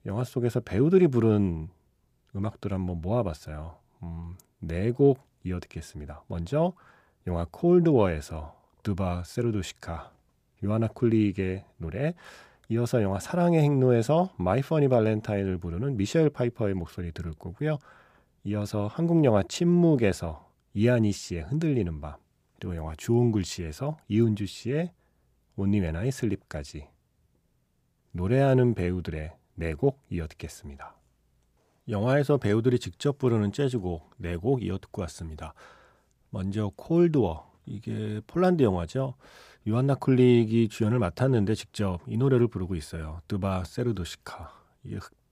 영화 속에서 배우들이 부른 음악들을 한번 모아봤어요. 음, 네곡 이어 듣겠습니다. 먼저 영화 콜드워에서 두바 세르도시카 요하나 쿨리의 노래. 이어서 영화 사랑의 행로에서 마이퍼니 발렌타인을 부르는 미셸 파이퍼의 목소리 들을 거고요. 이어서 한국 영화 침묵에서 이하니 씨의 흔들리는 밤 그리고 영화 좋은 글씨에서 이은주 씨의 온리 s 나이 슬립까지 노래하는 배우들의. 네곡 이어 듣겠습니다. 영화에서 배우들이 직접 부르는 재즈곡 네곡 이어 듣고 왔습니다. 먼저 콜드워 이게 폴란드 영화죠. 유한나 클릭이 주연을 맡았는데 직접 이 노래를 부르고 있어요. 드바 세르도시카 이게